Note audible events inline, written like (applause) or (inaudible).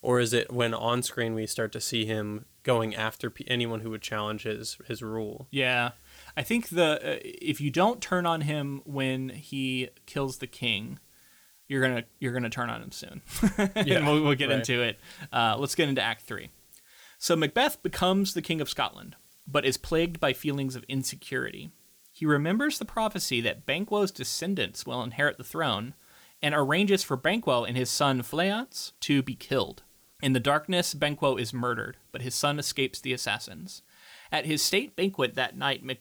or is it when on screen we start to see him going after anyone who would challenge his his rule yeah i think the uh, if you don't turn on him when he kills the king you're gonna you're gonna turn on him soon (laughs) yeah (laughs) we'll, we'll get right. into it uh, let's get into act three so macbeth becomes the king of scotland but is plagued by feelings of insecurity. He remembers the prophecy that Banquo's descendants will inherit the throne and arranges for Banquo and his son, Fleance, to be killed. In the darkness, Banquo is murdered, but his son escapes the assassins. At his state banquet that night,